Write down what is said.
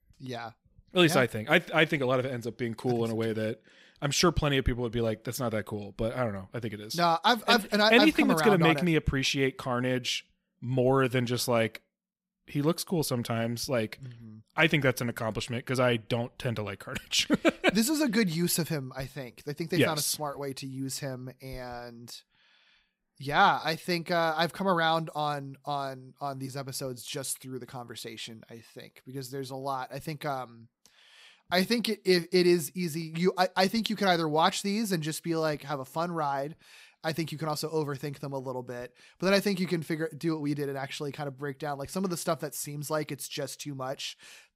Yeah, at least yeah. I think I th- I think a lot of it ends up being cool in a way that I'm sure plenty of people would be like, that's not that cool. But I don't know. I think it is. No, I've and, I've and I, anything I've come that's going to make me appreciate Carnage more than just like he looks cool sometimes, like. Mm-hmm. I think that's an accomplishment because I don't tend to like carnage. this is a good use of him, I think. I think they yes. found a smart way to use him, and yeah, I think uh, I've come around on on on these episodes just through the conversation. I think because there's a lot. I think um, I think it, it it is easy. You, I I think you can either watch these and just be like have a fun ride. I think you can also overthink them a little bit, but then I think you can figure do what we did and actually kind of break down like some of the stuff that seems like it's just too much